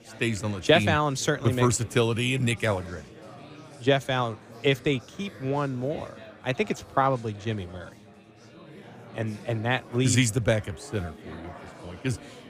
stays on the Jeff team. Jeff Allen certainly with makes... versatility and Nick Allegretti. Jeff Allen. If they keep one more, I think it's probably Jimmy Murray. And and that leads he's the backup center for you at this point